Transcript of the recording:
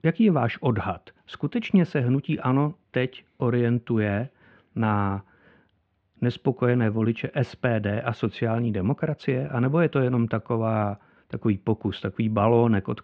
jaký je váš odhad? Skutečně se hnutí Ano teď orientuje na nespokojené voliče SPD a sociální demokracie, a nebo je to jenom taková, takový pokus, takový balónek, od